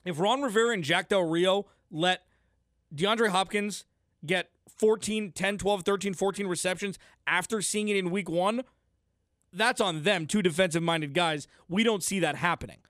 if Ron Rivera and Jack Del Rio let DeAndre Hopkins get 14, 10, 12, 13, 14 receptions after seeing it in week one, that's on them, two defensive minded guys. We don't see that happening.